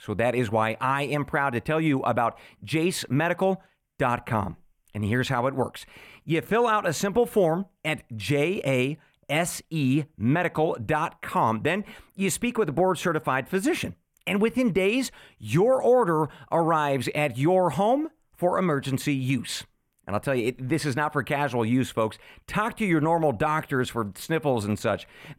So that is why I am proud to tell you about JASEMedical.com. And here's how it works you fill out a simple form at JASEMedical.com. Then you speak with a board certified physician. And within days, your order arrives at your home for emergency use. And I'll tell you, it, this is not for casual use, folks. Talk to your normal doctors for sniffles and such.